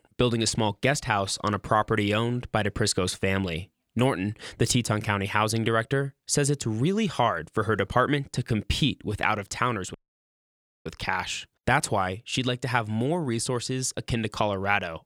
building a small guest house on a property owned by DePrisco's family. Norton, the Teton County Housing Director, says it's really hard for her department to compete with out of towners with cash. That's why she'd like to have more resources akin to Colorado,